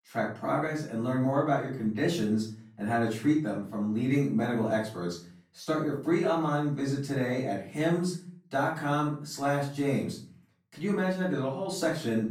track progress, and learn more about your conditions and how to treat them from leading medical experts. Start your free online visit today at Hims.com/slash James. Can you imagine that? There's a whole section